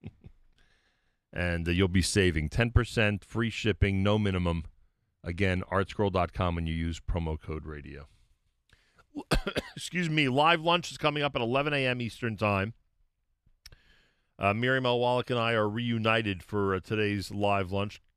and uh, you'll be saving 10% free shipping no minimum again artscroll.com when you use promo code radio excuse me live lunch is coming up at 11 a.m eastern time uh, miriam o. wallach and i are reunited for uh, today's live lunch